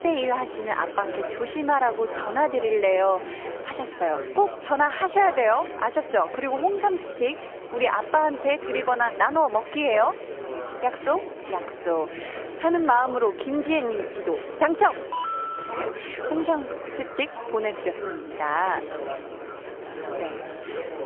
일하시는 아빠께 조심하라고 전화 드릴래요 하셨어요. 꼭 전화하셔야 돼요. 아셨죠? 그리고 홍삼 스틱 우리 아빠한테 드리거나 나눠 먹기 해요. 약속? 약속. 하는 마음으로 김지혜 님도 당첨. 네. 홍삼 스틱 보내 드렸습니다. 네.